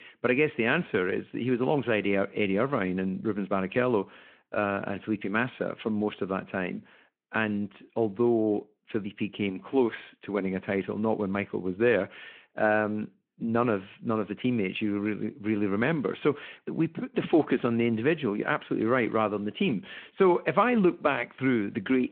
But I guess the answer is that he was alongside Eddie Irvine and Rubens Barrichello. Uh, and felipe massa for most of that time and although felipe came close to winning a title not when michael was there um, none of none of the teammates you really really remember so we put the focus on the individual you're absolutely right rather than the team so if i look back through the great